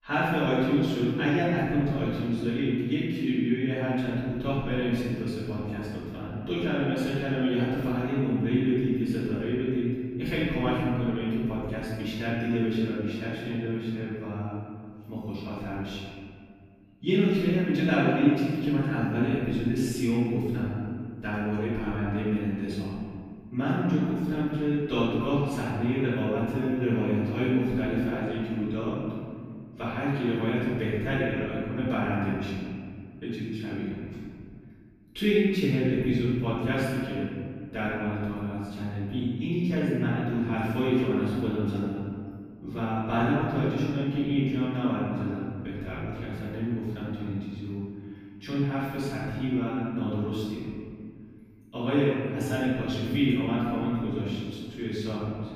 حرف آیتیونز شد اگر اکانت آیتیونز دارید یک ریویوی هر چند کوتاه بنویسید واسه پادکست لطفا دو کلمه سه کلمه یا حتی فقط یه نمره ای بدید یه ستاره ای بدید این خیلی کمک میکنه به اینکه پادکست بیشتر دیده بشه و بیشتر شنیده بشه و ما خوشحال تر بشیم یه نکته هم اینجا درباره یه چیزی که من اول اپیزود سیوم گفتم درباره پرونده منندزها ها من اونجا گفتم که دادگاه صحنه رقابت روایت های مختلف از یک رویداد و هر کی روایت بهتری ارائه کنه برنده میشه یه چیزی شبیه این گفتم توی این چهل اپیزود پادکستی که در اومده تا حالا از چنل بی این یکی از معدود حرفایی که من از خودم زدم و بعدا متوجه شدم که این یکی هم نباید میزدم بهتر بود که اصلا نمیگفتم چنین چیزی رو چون حرف سطحی و نادرستیه آقای حسن کاشفی آمد کامنت گذاشت توی سایت